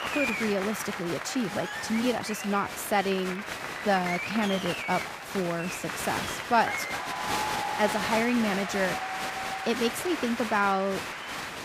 could realistically achieve like to me that's just not setting the candidate up for success but as a hiring manager it makes me think about